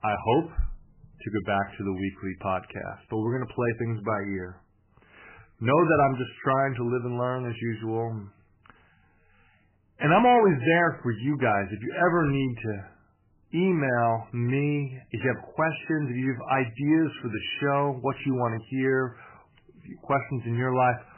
I hope to go back to the weekly podcast, but we're going to play things by ear. Know that I'm just trying to live and learn as usual. And I'm always there for you guys. If you ever need to email me, if you have questions, if you have ideas for the show, what you want to hear, if you questions in your life,